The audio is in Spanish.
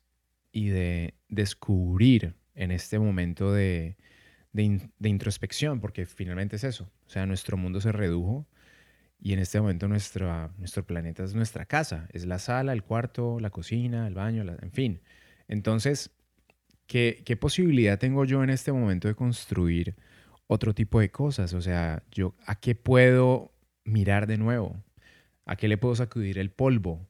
y de descubrir en este momento de, de, in, de introspección, porque finalmente es eso, o sea, nuestro mundo se redujo. Y en este momento nuestra, nuestro planeta es nuestra casa, es la sala, el cuarto, la cocina, el baño, la, en fin. Entonces, ¿qué, ¿qué posibilidad tengo yo en este momento de construir otro tipo de cosas? O sea, yo ¿a qué puedo mirar de nuevo? ¿A qué le puedo sacudir el polvo?